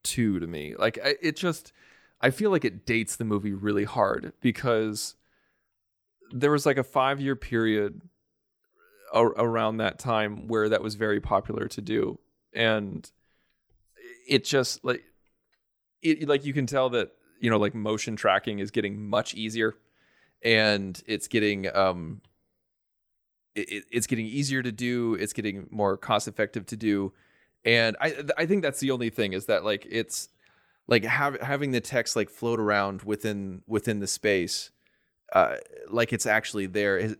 to me like it just i feel like it dates the movie really hard because there was like a five year period around that time where that was very popular to do and it just like it, like you can tell that you know like motion tracking is getting much easier and it's getting um it, it's getting easier to do it's getting more cost effective to do and i I think that's the only thing is that like it's like have, having the text like float around within within the space uh like it's actually there it